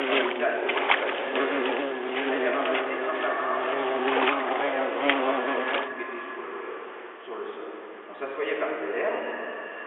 en métal qui ressemblent à des os il fallait les ramasser un par un en lançant un en l'air et en ramassant les autres qui étaient sur le sur le sol on s'assoyait par terre